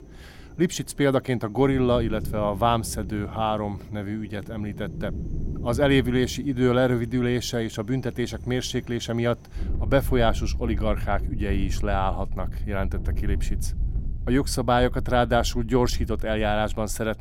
Lipsic példaként a Gorilla, illetve a Vámszedő három nevű ügyet említette. Az elévülési idő lerövidülése és a büntetések mérséklése miatt a befolyásos oligarchák ügyei is leállhatnak, jelentette ki Lipsic. A jogszabályokat ráadásul gyorsított eljárásban